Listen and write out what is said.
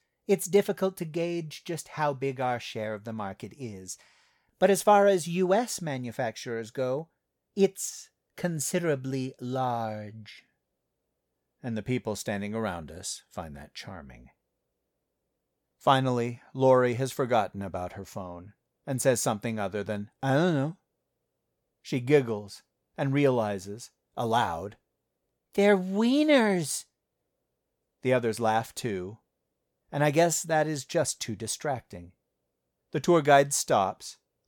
it's difficult to gauge just how big our share of the market is. But as far as U.S. manufacturers go, it's. Considerably large. And the people standing around us find that charming. Finally, Lori has forgotten about her phone and says something other than, I don't know. She giggles and realizes, aloud, They're wieners. The others laugh too, and I guess that is just too distracting. The tour guide stops,